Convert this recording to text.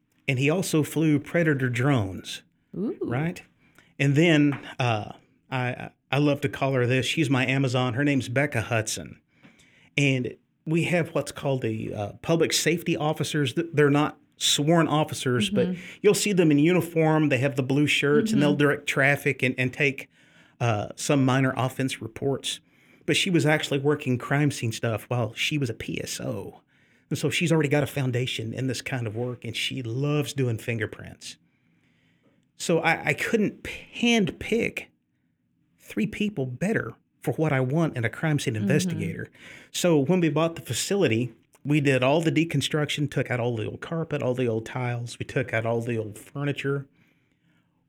and he also flew Predator drones, Ooh. right? And then uh, I, I love to call her this. She's my Amazon. Her name's Becca Hudson. And we have what's called the uh, public safety officers. They're not sworn officers, mm-hmm. but you'll see them in uniform. They have the blue shirts mm-hmm. and they'll direct traffic and, and take uh, some minor offense reports. But she was actually working crime scene stuff while she was a PSO. And so she's already got a foundation in this kind of work and she loves doing fingerprints. So I, I couldn't hand pick three people better for what I want in a crime scene mm-hmm. investigator. So when we bought the facility, we did all the deconstruction, took out all the old carpet, all the old tiles. We took out all the old furniture.